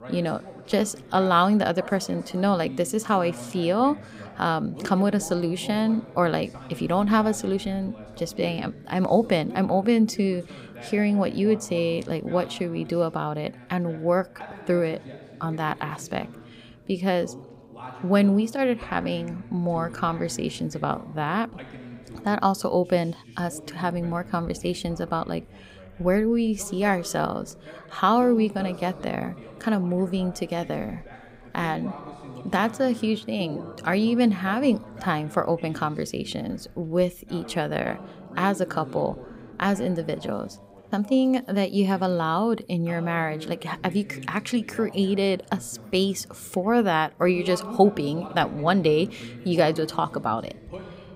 you know, just allowing the other person to know, like, this is how I feel. Um, come with a solution, or like if you don't have a solution, just being I'm, I'm open, I'm open to hearing what you would say. Like, what should we do about it and work through it on that aspect? Because when we started having more conversations about that, that also opened us to having more conversations about like where do we see ourselves? How are we going to get there? Kind of moving together and that's a huge thing. Are you even having time for open conversations with each other as a couple, as individuals? Something that you have allowed in your marriage. Like have you actually created a space for that or you're just hoping that one day you guys will talk about it?